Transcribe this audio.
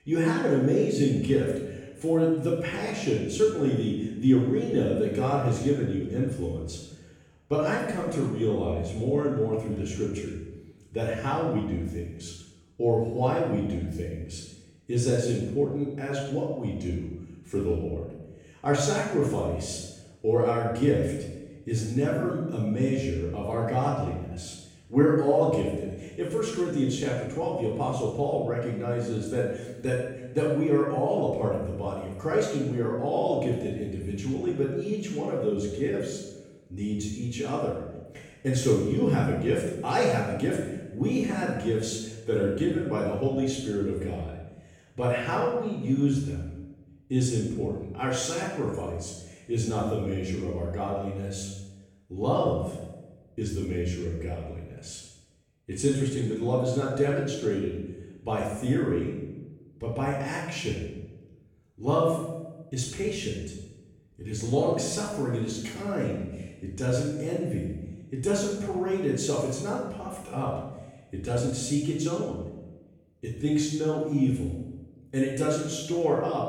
you have an amazing gift for the passion, certainly the, the arena that God has given you influence. But I've come to realize more and more through the scripture that how we do things or why we do things is as important as what we do for the Lord. Our sacrifice or our gift is never a measure of our godliness we're all gifted in 1 corinthians chapter 12 the apostle paul recognizes that, that that we are all a part of the body of christ and we are all gifted individually but each one of those gifts needs each other and so you have a gift i have a gift we have gifts that are given by the holy spirit of god but how we use them is important our sacrifice is not the measure of our godliness love is the measure of godliness it's interesting that love is not demonstrated by theory but by action love is patient it is long suffering it is kind it doesn't envy it doesn't parade itself it's not puffed up it doesn't seek its own it thinks no evil and it doesn't store up